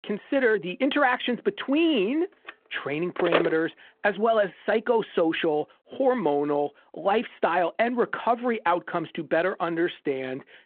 consider the interactions between training parameters, as well as psychosocial, hormonal, lifestyle, and recovery outcomes to better understand